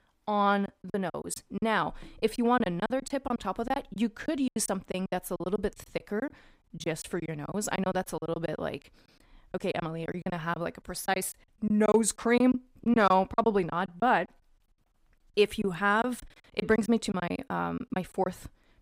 on the nose. Now, if you want another tip on top of that, you could use something that's a little bit thicker, just for your nose. I know that's a little bit like, okay, Emily, are you gonna have like a precise nose cream? No, probably not. But if you have, it brings me to my um, my fourth